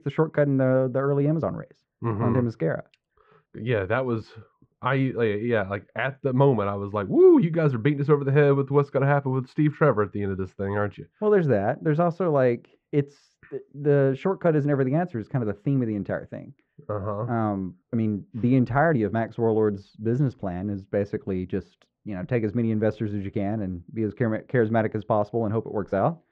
the shortcut in the, the early Amazon race on mm-hmm. the mascara. Yeah, that was. I yeah, like at the moment, I was like, "Woo, you guys are beating us over the head with what's going to happen with Steve Trevor at the end of this thing, aren't you?" Well, there's that. There's also like, it's the, the shortcut isn't ever the answer. Is kind of the theme of the entire thing. Uh huh. Um, I mean, the entirety of Max Warlord's business plan is basically just you know take as many investors as you can and be as charismatic as possible and hope it works out.